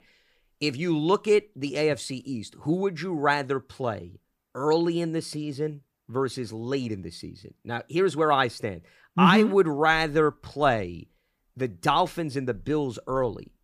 If you look at the AFC East, who would you rather play early in the season versus late in the season? Now here's where I stand. Mm-hmm. I would rather play the Dolphins and the Bills early.